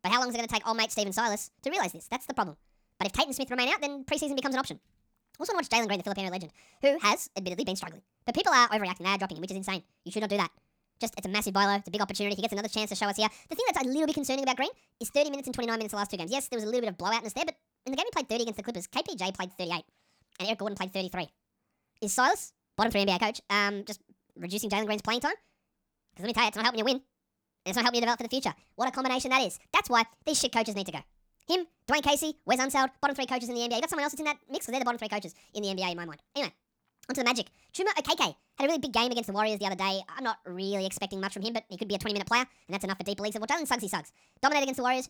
But how long is it going to take, old oh, mate Stephen Silas? to realize this. That's the problem. But if Tate and Smith remain out, then preseason becomes an option. also want to watch Jalen Green, the Filipino legend, who has, admittedly, been struggling. But people are overreacting. They are dropping him, which is insane. You should not do that. Just, it's a massive buy-low. It's a big opportunity. He gets another chance to show us here. The thing that's a little bit concerning about Green is 30 minutes and 29 minutes the last two games. Yes, there was a little bit of blowoutness there, but in the game he played 30 against the Clippers, KPJ played 38. And Eric Gordon played 33. Is Silas, bottom three NBA coach, um, just reducing Jalen Green's playing time? Because let me tell you, it's not helping you win. And it's not helping you develop for the future. What a combination that is. That's why these shit coaches need to go. Him, Dwayne Casey, Wes Unseld, bottom three coaches in the NBA. You got someone else that's in that mix? Because they're the bottom three coaches in the NBA, in my mind. Anyway, onto the magic. Truma okk had a really big game against the Warriors the other day. I'm not really expecting much from him, but he could be a 20-minute player, and that's enough for deeper leagues. So, well, what Jalen Suggs, he Suggs. Dominated against the Warriors.